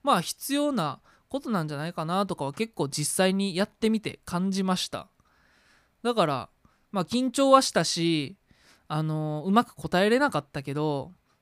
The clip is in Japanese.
まあ必要なことなんじゃないかなとかは結構実際にやってみて感じましただからまあ緊張はしたしあのうまく答えれなかったけど